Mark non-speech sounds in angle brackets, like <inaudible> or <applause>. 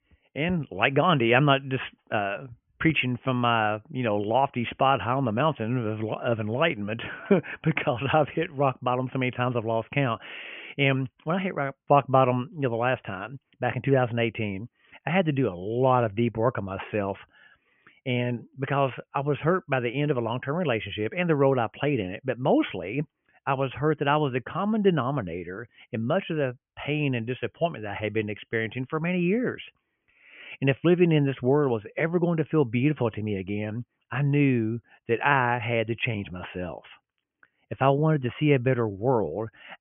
And like Gandhi, I'm not just uh, preaching from my you know lofty spot high on the mountain of, of enlightenment, <laughs> because I've hit rock bottom so many times I've lost count. And when I hit rock, rock bottom, you know the last time back in 2018, I had to do a lot of deep work on myself. And because I was hurt by the end of a long term relationship and the role I played in it, but mostly I was hurt that I was the common denominator in much of the pain and disappointment that I had been experiencing for many years. And if living in this world was ever going to feel beautiful to me again, I knew that I had to change myself. If I wanted to see a better world,